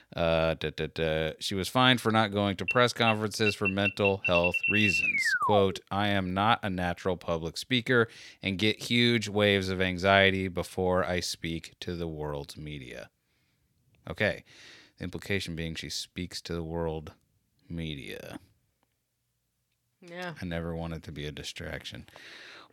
Uh, duh, duh, duh. she was fined for not going to press conferences for mental health reasons quote i am not a natural public speaker and get huge waves of anxiety before i speak to the world's media okay the implication being she speaks to the world media yeah i never wanted it to be a distraction